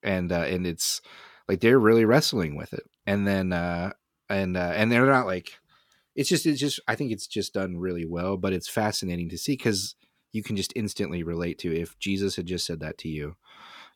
uh, and uh, and it's. Like, they're really wrestling with it. And then, uh, and, uh, and they're not like, it's just, it's just, I think it's just done really well, but it's fascinating to see because you can just instantly relate to if Jesus had just said that to you,